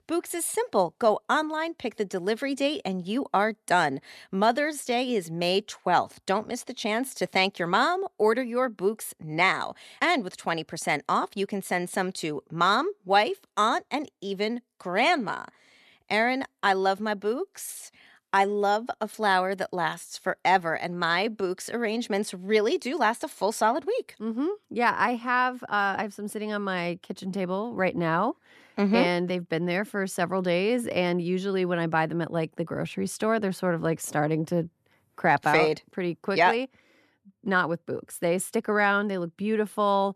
Books is simple. Go online, pick the delivery date, and you are done. Mother's Day is May 12th. Don't miss the chance to thank your mom. Order your books now. And with 20% off, you can send some to mom, wife, aunt, and even grandma. Erin, I love my books. I love a flower that lasts forever, and my books arrangements really do last a full solid week. Mm-hmm. Yeah, I have uh, I have some sitting on my kitchen table right now mm-hmm. and they've been there for several days. And usually when I buy them at like the grocery store, they're sort of like starting to crap Fade. out pretty quickly. Yep not with books they stick around they look beautiful